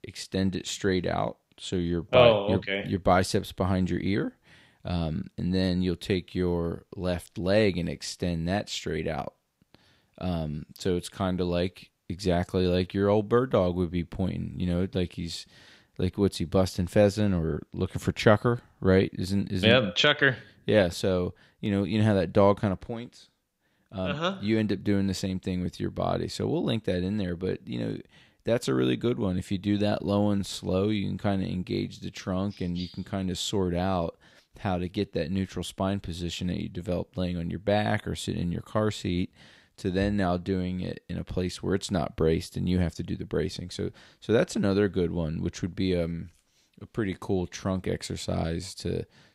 extend it straight out. So your bi- oh, okay. your, your biceps behind your ear. Um, and then you'll take your left leg and extend that straight out. Um, so it's kind of like exactly like your old bird dog would be pointing. You know, like he's like, what's he, busting pheasant or looking for chucker, right? Isn't, isn't yep, it? Yeah, chucker. Yeah. So, you know, you know how that dog kind of points? Uh, uh-huh. You end up doing the same thing with your body. So we'll link that in there. But, you know, that's a really good one. If you do that low and slow, you can kinda of engage the trunk and you can kinda of sort out how to get that neutral spine position that you developed laying on your back or sitting in your car seat to then now doing it in a place where it's not braced and you have to do the bracing. So so that's another good one, which would be um, a pretty cool trunk exercise to,